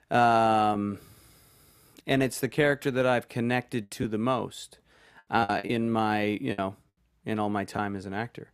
and it's the character that I've connected to the most uh, in my you know in all my time as an actor.